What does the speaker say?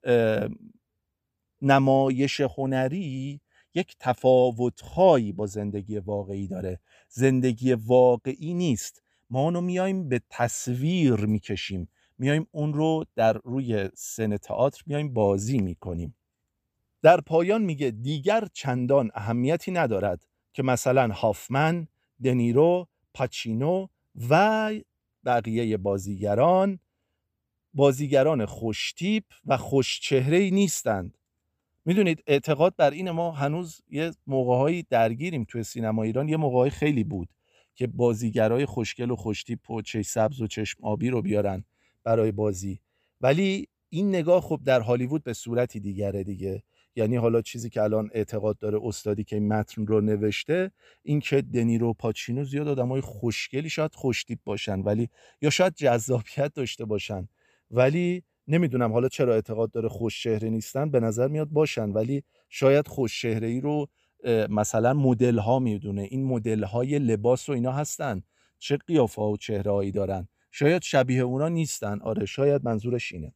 نمایش هنری یک تفاوت با زندگی واقعی داره زندگی واقعی نیست ما اونو میاییم به تصویر میکشیم میایم اون رو در روی سن تئاتر میایم بازی میکنیم در پایان میگه دیگر چندان اهمیتی ندارد که مثلا هافمن، دنیرو، پاچینو و بقیه بازیگران بازیگران خوشتیپ و چهره ای نیستند میدونید اعتقاد بر این ما هنوز یه موقعهایی درگیریم توی سینما ایران یه موقعهایی خیلی بود که بازیگرای خوشگل و خوشتیپ و چش سبز و چشم آبی رو بیارن برای بازی ولی این نگاه خب در هالیوود به صورتی دیگره دیگه یعنی حالا چیزی که الان اعتقاد داره استادی که این متن رو نوشته این که دنیرو پاچینو زیاد آدم های خوشگلی شاید خوشدید باشن ولی یا شاید جذابیت داشته باشن ولی نمیدونم حالا چرا اعتقاد داره خوش شهری نیستن به نظر میاد باشن ولی شاید خوش شهری رو مثلا مدل ها میدونه این مدل های لباس و اینا هستن چه قیافه و چهره شاید شبیه اونا نیستن آره شاید منظورش اینه